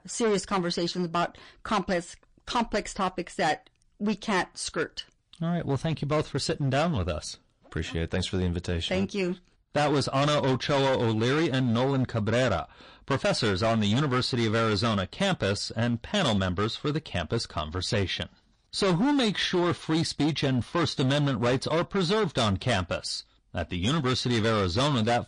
serious conversations about complex, complex topics that we can't skirt all right well thank you both for sitting down with us appreciate it thanks for the invitation thank you that was anna ochoa o'leary and nolan cabrera professors on the university of arizona campus and panel members for the campus conversation so who makes sure free speech and first amendment rights are preserved on campus at the University of Arizona, that